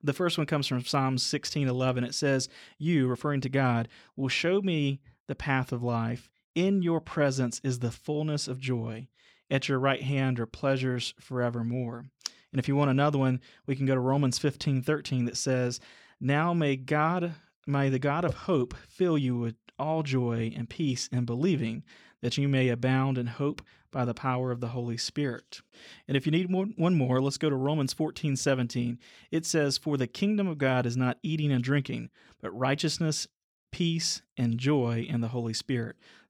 The first one comes from Psalms sixteen eleven. It says, "You, referring to God, will show me the path of life. In your presence is the fullness of joy. At your right hand are pleasures forevermore." And if you want another one, we can go to Romans fifteen thirteen that says, "Now may God, may the God of hope fill you with." all joy and peace and believing that you may abound in hope by the power of the holy spirit and if you need one more let's go to romans 14 17 it says for the kingdom of god is not eating and drinking but righteousness peace and joy in the holy spirit